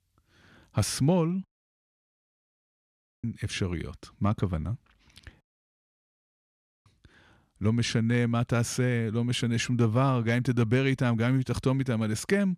השמאל שהן אפשריות. מה הכוונה? לא משנה מה תעשה, לא משנה שום דבר, גם אם תדבר איתם, גם אם תחתום איתם על הסכם,